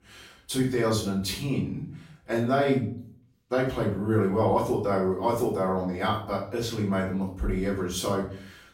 2010, and they—they they played really well. I thought they were—I thought they were on the up, but Italy made them look pretty average. So,